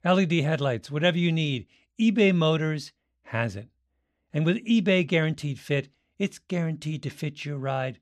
led headlights whatever you need ebay motors has it and with ebay guaranteed fit it's guaranteed to fit your ride